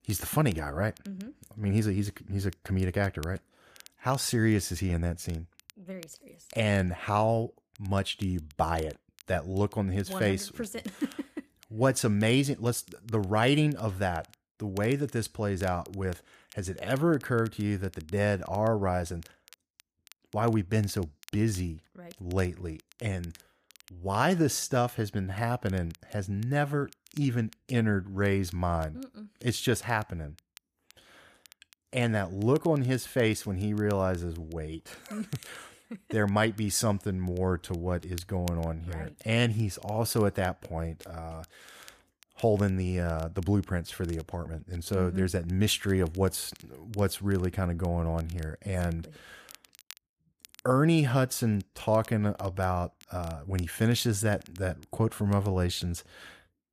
He's the funny guy, right? Mm-hmm. I mean, he's a, he's a he's a comedic actor, right? How serious is he in that scene? Very serious. And how much do you buy it? That look on his 100%. face. What's amazing, let's the writing of that, the way that this plays out with has it ever occurred to you that the dead are rising why we've been so busy right. lately and why this stuff has been happening has never even entered Ray's mind. Mm-mm. It's just happening. And that look on his face when he realizes, wait, there might be something more to what is going on here. Right. And he's also at that point uh holding the uh the blueprints for the apartment. And so mm-hmm. there's that mystery of what's what's really kind of going on here. And Ernie Hudson talking about uh when he finishes that that quote from Revelations